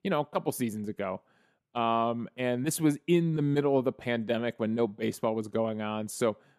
you know a couple seasons ago um, and this was in the middle of the pandemic when no baseball was going on so